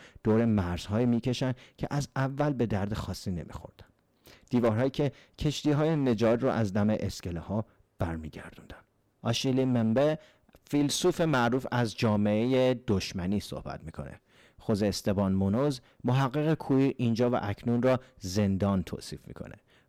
دور مرزهایی میکشند که از اول به درد خاصی نمی‌خوردن. دیوارهایی که کشتی های نجار رو از دم اسکله ها برمیگردوندن آشیلی منبه فیلسوف معروف از جامعه دشمنی صحبت میکنه خوز استبان مونوز محقق کویر اینجا و اکنون را زندان توصیف میکنه